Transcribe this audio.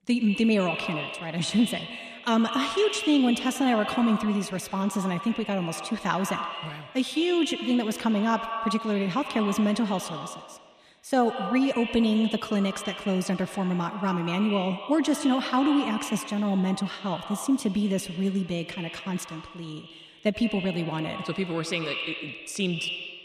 The, the mayoral candidates, right? I shouldn't say. Um, a huge thing when Tess and I were combing through these responses, and I think we got almost 2,000. Wow. A huge thing that was coming up, particularly in healthcare, was mental health services. So reopening the clinics that closed under former Rahm Emanuel, or just, you know, how do we access general mental health? It seemed to be this really big kind of constant plea that people really wanted. So people were saying, like, it, it seemed